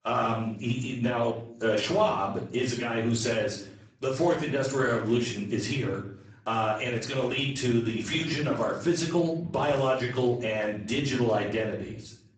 he, now uh, Schwab is a guy who says the fourth industrial revolution is here, uh, and it's going to lead to the fusion of our physical, biological, and digital identities.